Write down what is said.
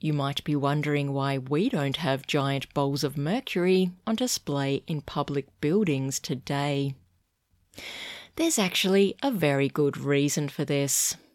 you might be wondering why we don't have giant bowls of mercury on display in public buildings today. There's actually a very good reason for this.